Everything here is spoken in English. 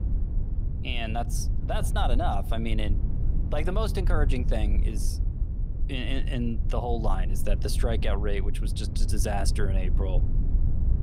and that's that's not enough. I mean, in, like the most encouraging thing is in, in, in the whole line is that the strikeout rate, which was just a disaster in April.